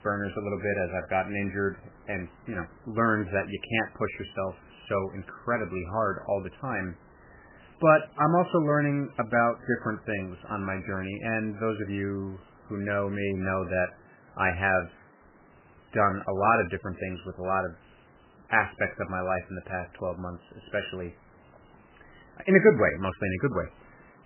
burners a little bit as I've gotten injured and you know learned that you can't push yourself so incredibly hard all the time but I'm also learning about different things on my journey and those of you who know me know that I have done a lot of different things with a lot of aspects of my life in the past 12 months especially in a good way mostly in a good way